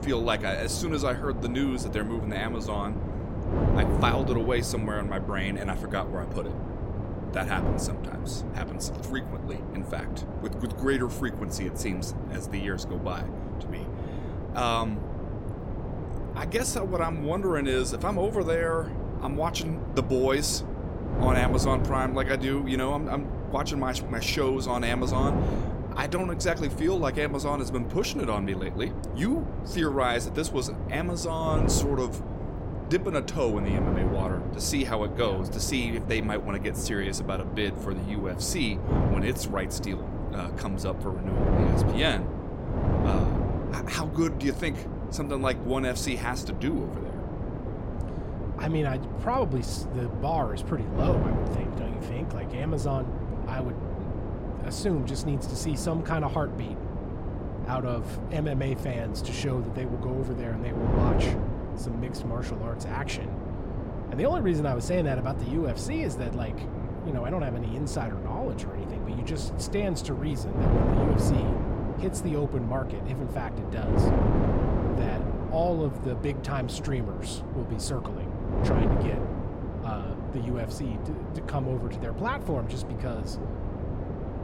feel like I, as soon as i heard the news that they're moving to amazon i filed it away somewhere in my brain and i forgot where i put it that happens sometimes happens frequently in fact with, with greater frequency it seems as the years go by to me um i guess what i'm wondering is if i'm over there i'm watching the boys on amazon prime like i do you know i'm, I'm watching my, my shows on amazon i don't exactly feel like amazon has been pushing it on me lately you theorize that this was amazon sort of dipping a toe in the mma water to see how it goes yeah. to see if they might want to get serious about a bid for the ufc when its rights deal uh, comes up for renewal with espn uh, how good do you think something like one fc has to do over there I mean I probably the bar is pretty low I would think don't you think like Amazon I would assume just needs to see some kind of heartbeat out of MMA fans to show that they will go over there and they will watch some mixed martial arts action and the only reason I was saying that about the UFC is that like you know I don't have any insider knowledge or anything but you just it stands to reason that when the UFC hits the open market if in fact it does that all of the big time streamers will be circling trying to get uh the UFC to, to come over to their platform just because